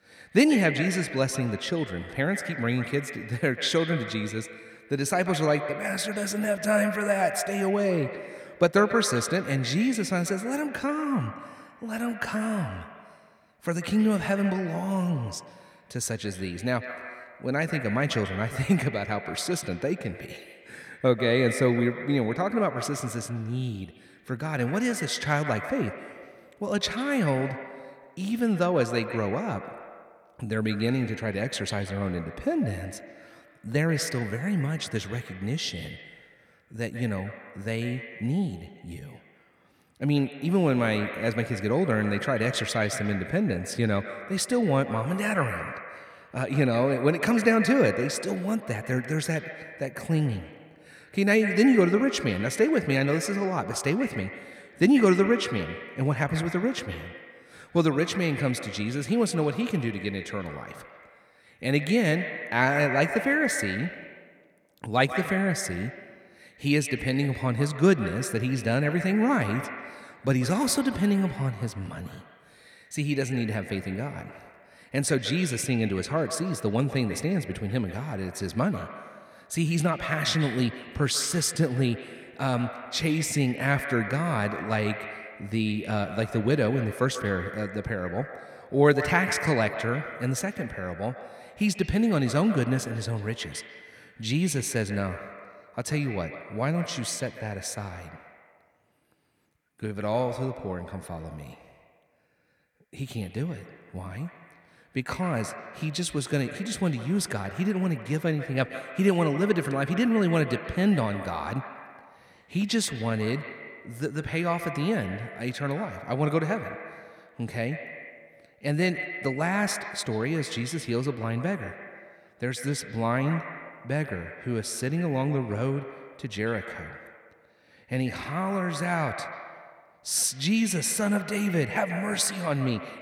Then you have Jesus blessing the children. Parents keep bringing kids, to their children, to Jesus. The disciples are like, "The master doesn't have time for that. Stay away," but they're persistent, and Jesus says, "Let them come." Let them come, for the kingdom of heaven belongs to such as these. Now, when I think of my children, I think about how persistent they can be. Okay. And so we're, you know, we're talking about persistence, this need for God. And what is this childlike faith? Well, a child, even though as they grow up, they're beginning to try to exercise their own independence, there is still very much this recognition that, you know, they need you. I mean, even when my as my kids get older and they try to exercise some independence, you know, they still want mom and dad around. Uh, you know, when it comes down to it, they still want that. There, there's that that clinging. Okay, now then you go to the rich man. Now stay with me. I know this is a lot, but stay with me. Then you go to the rich man, and what happens with the rich man? Well, the rich man comes to Jesus. He wants to know what he can do to get an eternal life. And again, I, like the Pharisee, like the Pharisee. He is depending upon his goodness that he's done everything right, but he's also depending upon his money. See, he doesn't need to have faith in God, and so Jesus, seeing into his heart, sees the one thing that stands between him and God, and it's his money. See, he's not passionately, persistently um, chasing after God like the uh, like the widow in the first far, uh, the parable, or the tax collector in the second parable. He's depending on his own goodness and his own riches. Jesus says, "No." Nah. I'll tell you what. Why don't you set that aside? Give it all to the poor and come follow me. He can't do it. Why? Because he just was going He just wanted to use God. He didn't want to give anything up. He didn't want to live a different life. He didn't really want to depend on God. He just wanted the, the payoff at the end, uh, eternal life. I want to go to heaven. Okay. And then the last story is Jesus heals a blind beggar. There's this blind. Beggar who is sitting along the road to Jericho and he hollers out, Jesus, son of David, have mercy on me.